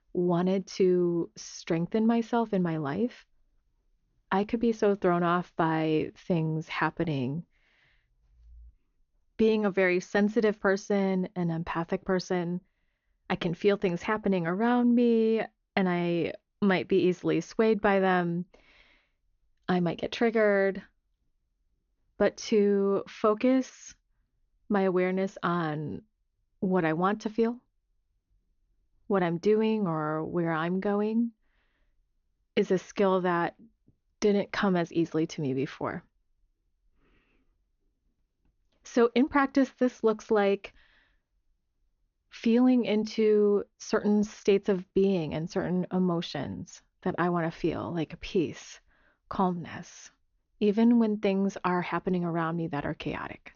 wanted to strengthen myself in my life. I could be so thrown off by things happening. Being a very sensitive person, an empathic person, I can feel things happening around me and I. Might be easily swayed by them. I might get triggered. But to focus my awareness on what I want to feel, what I'm doing, or where I'm going is a skill that didn't come as easily to me before. So, in practice, this looks like Feeling into certain states of being and certain emotions that I want to feel like peace, calmness, even when things are happening around me that are chaotic.